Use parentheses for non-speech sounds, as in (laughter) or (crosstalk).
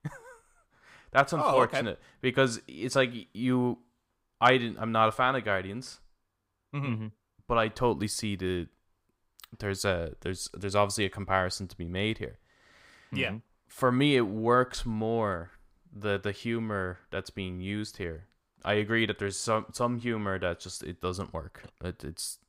(laughs) that's unfortunate oh, okay. because it's like you I didn't I'm not a fan of Guardians mm-hmm. but I totally see the there's a there's there's obviously a comparison to be made here yeah mm-hmm. for me it works more the the humor that's being used here i agree that there's some, some humor that just it doesn't work it, it's